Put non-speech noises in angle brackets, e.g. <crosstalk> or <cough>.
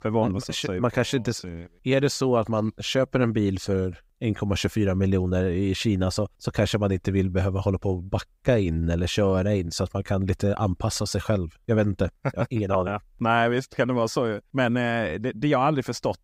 Man, typ. man kanske inte... Är det så att man köper en bil för... 1,24 miljoner i Kina så, så kanske man inte vill behöva hålla på att backa in eller köra in så att man kan lite anpassa sig själv. Jag vet inte. Jag har ingen <här> aning. Nej, visst det kan det vara så. Men jag har aldrig förstått